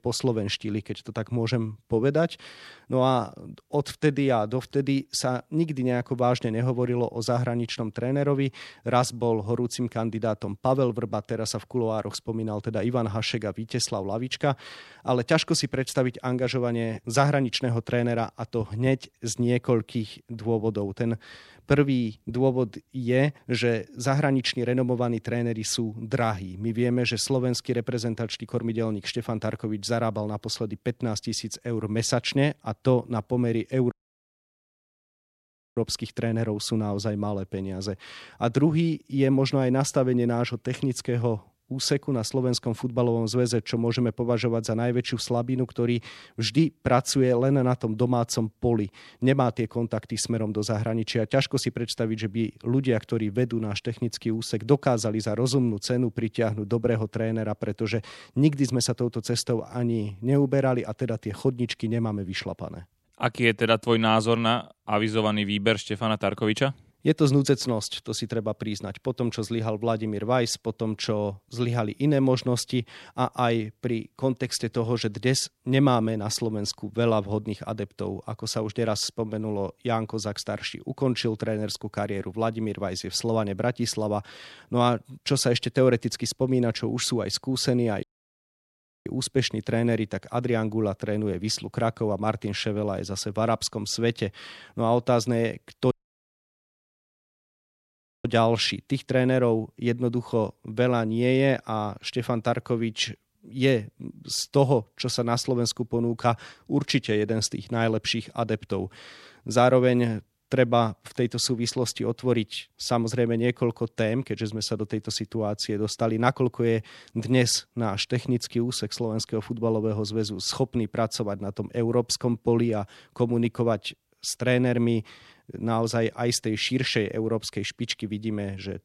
poslovenštili, keď to tak môžem povedať. No a od vtedy a dovtedy sa nikdy nejako vážne nehovorilo o zahraničnom trénerovi. Raz bol horúcim kandidátom Pavel Vrba, teraz sa v kuloároch spomínal teda Ivan Hašek a Víteslav Lavička, ale ťažko si predstaviť angažovanie zahraničného trénera a to hneď z niekoľkých dôvodov. Ten prvý dôvod je, že zahraniční renomovaní tréneri sú drahí. My vieme, že slovenský reprezentačný kormidelník Štefan Tarkovič zarábal naposledy 15 tisíc eur mesačne a to na pomery európskych trénerov sú naozaj malé peniaze. A druhý je možno aj nastavenie nášho technického úseku na Slovenskom futbalovom zväze, čo môžeme považovať za najväčšiu slabinu, ktorý vždy pracuje len na tom domácom poli. Nemá tie kontakty smerom do zahraničia. Ťažko si predstaviť, že by ľudia, ktorí vedú náš technický úsek, dokázali za rozumnú cenu pritiahnuť dobrého trénera, pretože nikdy sme sa touto cestou ani neuberali a teda tie chodničky nemáme vyšlapané. Aký je teda tvoj názor na avizovaný výber Štefana Tarkoviča? Je to znúcecnosť, to si treba priznať. Po tom, čo zlyhal Vladimír Weiss, po tom, čo zlyhali iné možnosti a aj pri kontexte toho, že dnes nemáme na Slovensku veľa vhodných adeptov. Ako sa už teraz spomenulo, Ján Kozak starší ukončil trénerskú kariéru, Vladimír Weiss je v Slovane Bratislava. No a čo sa ešte teoreticky spomína, čo už sú aj skúsení, aj úspešní tréneri, tak Adrian Gula trénuje Vyslu Krakov a Martin Ševela je zase v arabskom svete. No a otázne je, kto ďalší. Tých trénerov jednoducho Veľa nie je a Štefan Tarkovič je z toho, čo sa na Slovensku ponúka, určite jeden z tých najlepších adeptov. Zároveň treba v tejto súvislosti otvoriť samozrejme niekoľko tém, keďže sme sa do tejto situácie dostali, nakoľko je dnes náš technický úsek Slovenského futbalového zväzu schopný pracovať na tom európskom poli a komunikovať s trénermi naozaj aj z tej širšej európskej špičky vidíme, že